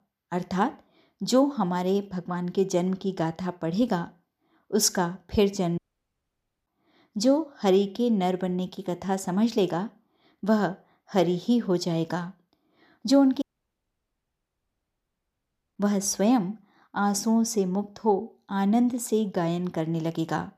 अर्थात जो हमारे भगवान के जन्म की गाथा पढ़ेगा उसका फिर जन्म जो हरी के नर बनने की कथा समझ लेगा वह हरी ही हो जाएगा जो उनके वह स्वयं आंसुओं से मुक्त हो आनंद से गायन करने लगेगा